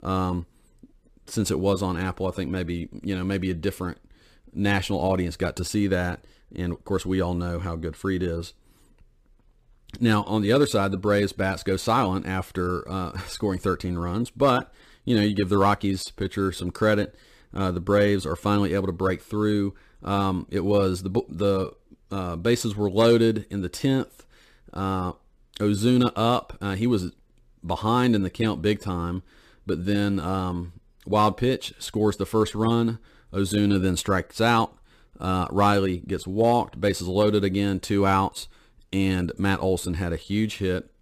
Um, since it was on Apple, I think maybe, you know, maybe a different national audience got to see that. And of course we all know how good Freed is. Now on the other side, the Braves bats go silent after, uh, scoring 13 runs, but you know, you give the Rockies pitcher some credit. Uh, the Braves are finally able to break through. Um, it was the, the, uh, bases were loaded in the 10th. Uh, Ozuna up. Uh, he was behind in the count big time, but then um, wild pitch scores the first run. Ozuna then strikes out. Uh, Riley gets walked. Bases loaded again, two outs, and Matt Olson had a huge hit